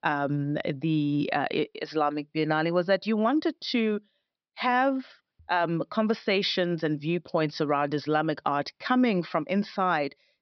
um, the uh, Islamic Biennale was that you wanted to have um, conversations and viewpoints around Islamic art coming from inside